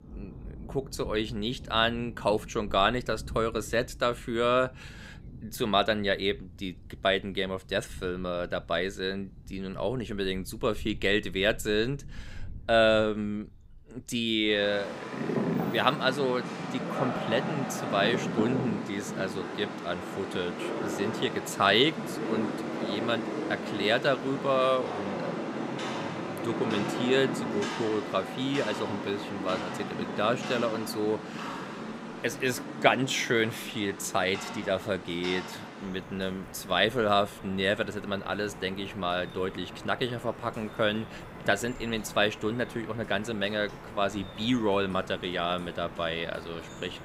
Guckt sie euch nicht an, kauft schon gar nicht das teure Set dafür, zumal dann ja eben die beiden Game of Death-Filme dabei sind, die nun auch nicht unbedingt super viel Geld wert sind. Ähm, die wir haben also die kompletten zwei Stunden, die es also gibt an Footage, sind hier gezeigt und jemand erklärt darüber und dokumentiert sowohl Choreografie als auch ein bisschen was erzählt über die Darsteller und so. Es ist ganz schön viel Zeit, die da vergeht, mit einem zweifelhaften Nerv. Das hätte man alles, denke ich mal, deutlich knackiger verpacken können. Da sind in den zwei Stunden natürlich auch eine ganze Menge quasi B-Roll-Material mit dabei, also sprich,